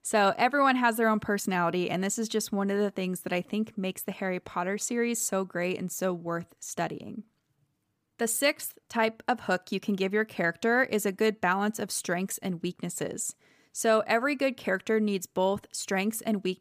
So, everyone has their own personality, and this is just one of the things that I think makes the Harry Potter series so great and so worth studying. The sixth type of hook you can give your character is a good balance of strengths and weaknesses. So, every good character needs both strengths and